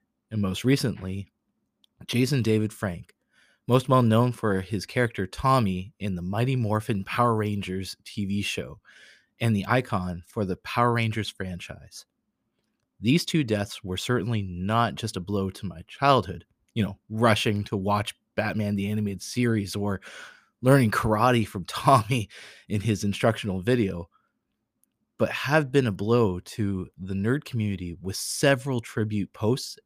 and most recently, Jason David Frank, most well known for his character Tommy in the Mighty Morphin Power Rangers TV show and the icon for the Power Rangers franchise. These two deaths were certainly not just a blow to my childhood, you know, rushing to watch Batman the animated series or. Learning karate from Tommy in his instructional video, but have been a blow to the nerd community with several tribute posts